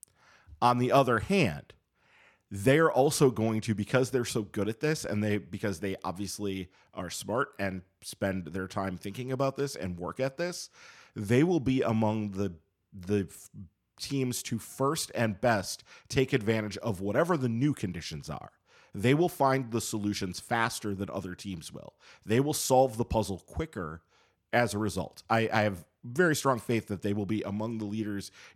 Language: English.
on the other hand they're also going to because they're so good at this and they because they obviously are smart and spend their time thinking about this and work at this they will be among the the teams to first and best take advantage of whatever the new conditions are they will find the solutions faster than other teams will they will solve the puzzle quicker as a result i have very strong faith that they will be among the leaders